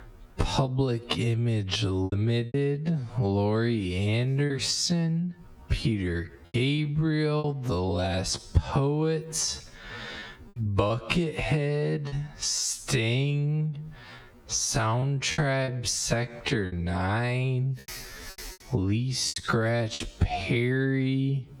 Public Image Limited, Laurie Anderson, Peter Gabriel, The Last Poets, Buckethead, Sting, Soundtribe Sector 9, Lee Scratch Perry,